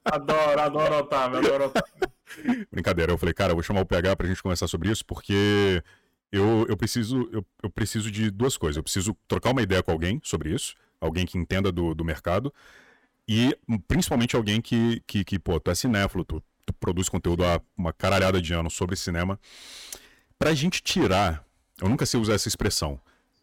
adoro, adoro Otávio, adoro Otávio. Brincadeira, eu falei, cara, eu vou chamar o PH pra gente conversar sobre isso, porque eu, eu, preciso, eu, eu preciso de duas coisas. Eu preciso trocar uma ideia com alguém sobre isso, alguém que entenda do, do mercado, e principalmente alguém que, que, que pô, tu é cinéfilo, tu, tu produz conteúdo há uma caralhada de anos sobre cinema. Pra gente tirar, eu nunca sei usar essa expressão.